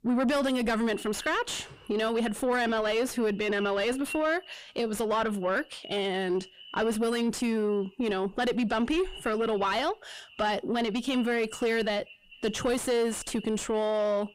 we were building a government from scratch. You know, we had four MLAs who had been MLAs before. It was a lot of work and I was willing to, you know, let it be bumpy for a little while, but when it became very clear that the choices to control